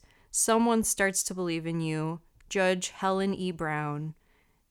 Someone starts to believe in you, Judge Helen E. Brown.